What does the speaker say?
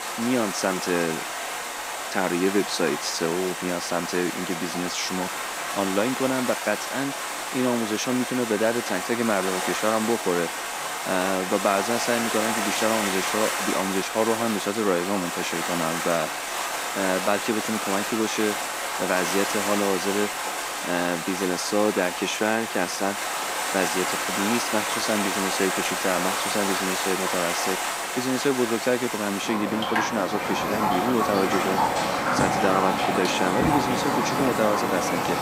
میان سمت طراحی وبسایت سئو so, میان سمت اینکه بیزینسشون رو آنلاین کنن و قطعا این آموزش ها میتونه به درد تک تک مردم کشور هم بخوره و بعضا سعی میکنم که بیشتر آموزش ها،, آموزش ها رو, هم به صورت رایگان منتشر کنم و بلکه بتونه کمکی باشه به وضعیت حال حاضر بیزینس ها در کشور که اصلا وضعیت خوبی نیست مخصوصا بیزینس های کوچکتر مخصوصا بیزینس های متوسط بیزینس بزرگتر که خب همیشه می خودشون عذاب کشیدن بیرون با توجه به سطح درآمدی که داشتن ولی بیزینس‌های کوچیک و متوسط هستن